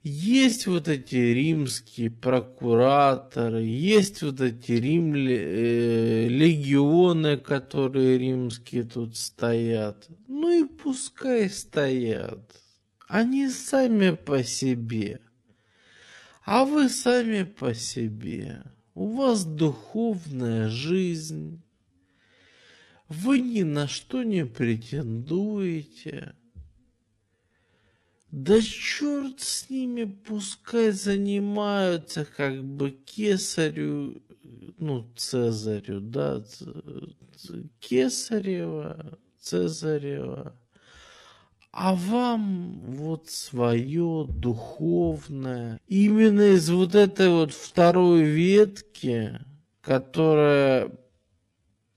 есть вот эти римские прокураторы, есть вот эти рим... легионы, которые римские тут стоят, ну и пускай стоят, они сами по себе. А вы сами по себе. У вас духовная жизнь. Вы ни на что не претендуете. Да черт с ними, пускай занимаются как бы Кесарю, ну Цезарю, да, Кесарева, Цезарева. А вам вот свое духовное. Именно из вот этой вот второй ветки, которая